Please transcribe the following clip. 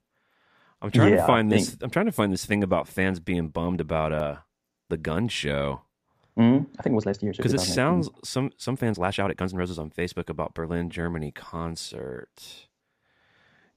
i'm trying yeah, to find think- this i'm trying to find this thing about fans being bummed about uh the gun show Mm-hmm. I think it was last year. Because so it sounds some some fans lash out at Guns N' Roses on Facebook about Berlin, Germany concert.